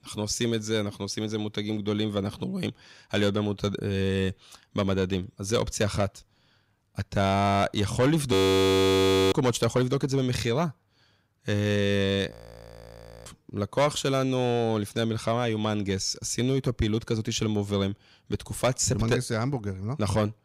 עושים את זה, אנחנו עושים את זה במותגים גדולים, ואנחנו רואים עליות במות... אה, במדדים. אז זו אופציה אחת. אתה יכול לבדוק מקומות שאתה יכול לבדוק את זה במכירה. לקוח שלנו לפני המלחמה יומנגס, עשינו איתו פעילות כזאת של מוברים בתקופת ספטמבר. יומנגס זה המבורגרים, לא? נכון.